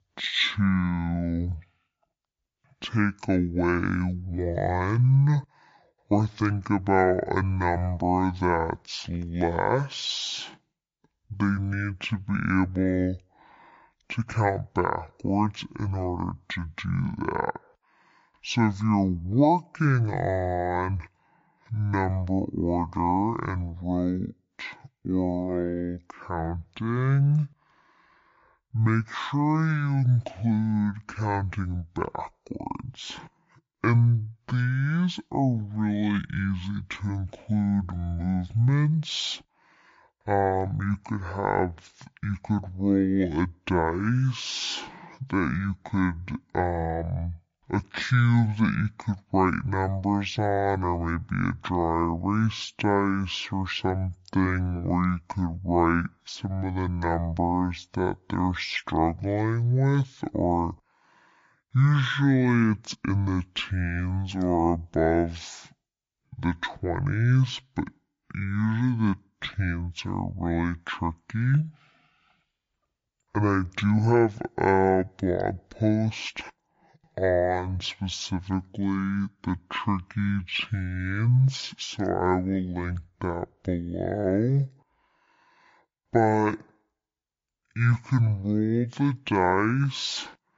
to take away one or think about a number that's less. They need to be able to count backwards in order to do that. So, if you're working on number order and rote oral counting, make sure you include counting backwards. And these are really easy to include movements. Um, you could have you could roll a dice that you could um, a cube that you could write numbers on or maybe a dry erase dice or something where you could write some of the numbers that they're struggling with or usually it's in the teens or above the 20s but usually the teens are really tricky and i do have a blog post on specifically the tricky teens so i will link that below but you can roll the dice